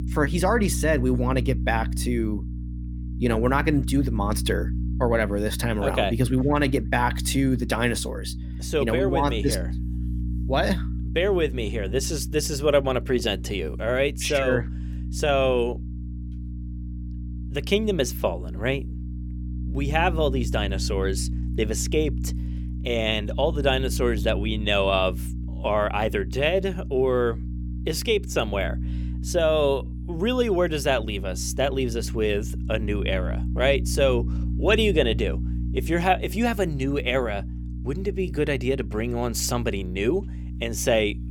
for he's already said we want to get back to you know we're not going to do the monster or whatever this time okay. around because we want to get back to the dinosaurs so you bear know, we with me this, here what Bear with me here. this is this is what I want to present to you, all right? So, sure. So the kingdom has fallen, right? We have all these dinosaurs. They've escaped, and all the dinosaurs that we know of are either dead or escaped somewhere. So really, where does that leave us? That leaves us with a new era, right? So what are you gonna do? if you're ha- if you have a new era, wouldn't it be a good idea to bring on somebody new? And say,